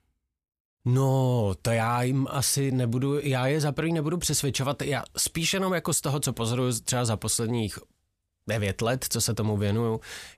No, to já jim asi nebudu, já je za první nebudu přesvědčovat, já spíš jenom jako z toho, co pozoruju třeba za posledních devět let, co se tomu věnuju,